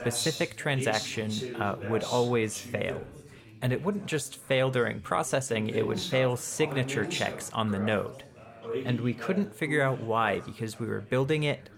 transaction uh, would always fail and it wouldn't just fail during processing it would fail signature checks on the node and we couldn't figure out why because we were building it